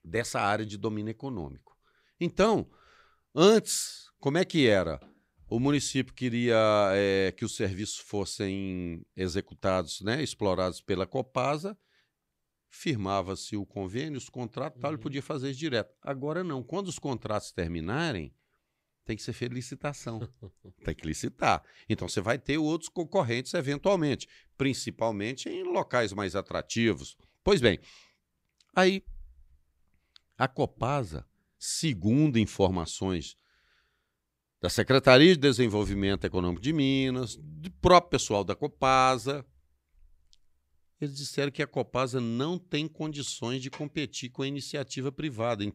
dessa área de domínio econômico. Então, antes, como é que Era... O município queria é, que os serviços fossem executados, né, explorados pela Copasa, firmava-se o convênio, os contratos uhum. tal, ele podia fazer direto. Agora não. Quando os contratos terminarem, tem que ser felicitação. Tem que licitar. Então você vai ter outros concorrentes eventualmente, principalmente em locais mais atrativos. Pois bem, aí a Copasa, segundo informações. Da Secretaria de Desenvolvimento Econômico de Minas, de próprio pessoal da Copasa. Eles disseram que a Copasa não tem condições de competir com a iniciativa privada.